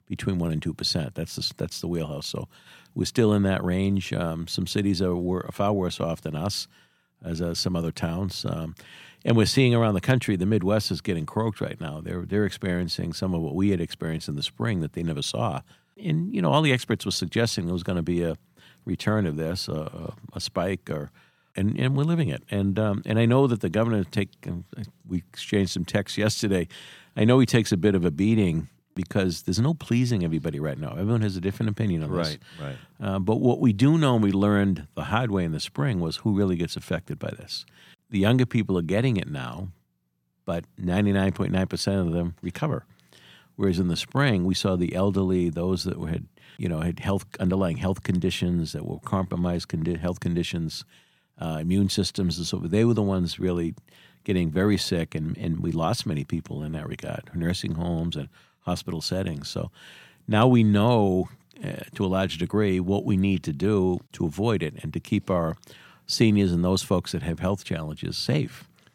between 1% and 2%. That's the, that's the wheelhouse. So, we're still in that range. Um, some cities are far worse off than us, as uh, some other towns. Um, and we're seeing around the country, the Midwest is getting croaked right now. They're, they're experiencing some of what we had experienced in the spring that they never saw. And, you know, all the experts were suggesting it was going to be a Return of this, a, a spike, or, and, and we're living it, and, um, and I know that the governor take. We exchanged some texts yesterday. I know he takes a bit of a beating because there's no pleasing everybody right now. Everyone has a different opinion on right, this, right? Right. Uh, but what we do know, and we learned the hard way in the spring was who really gets affected by this. The younger people are getting it now, but ninety nine point nine percent of them recover. Whereas in the spring we saw the elderly, those that were, had you know had health, underlying health conditions that were compromised condi- health conditions, uh, immune systems, and so forth. they were the ones really getting very sick, and and we lost many people in that regard, nursing homes and hospital settings. So now we know uh, to a large degree what we need to do to avoid it and to keep our seniors and those folks that have health challenges safe.